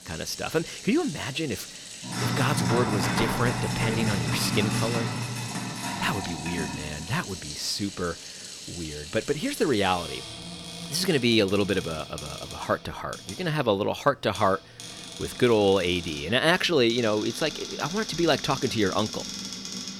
kind of stuff. And can you imagine if if God's word was different depending on your skin color? That would be weird, man. That would be super weird. But but here's the reality: this is gonna be a little bit of a of a, of a heart-to-heart. You're gonna have a little heart-to-heart with good old ad and actually you know it's like i want it to be like talking to your uncle